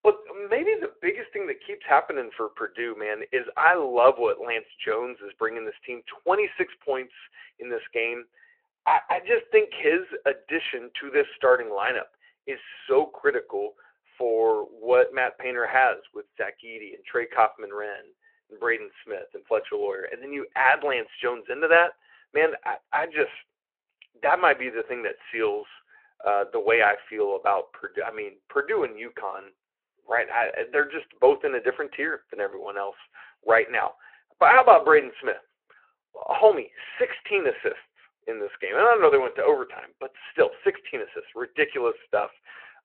But maybe the biggest thing that keeps happening for Purdue, man, is I love what Lance Jones is bringing this team. 26 points in this game. I, I just think his addition to this starting lineup is so critical. For what Matt Painter has with Zach Eady and Trey Kaufman Wren and Braden Smith and Fletcher Lawyer, and then you add Lance Jones into that, man, I, I just that might be the thing that seals uh, the way I feel about Purdue. I mean, Purdue and Yukon, right? I, they're just both in a different tier than everyone else right now. But how about Braden Smith? Homie, 16 assists in this game. And I don't know they went to overtime, but still 16 assists, ridiculous stuff.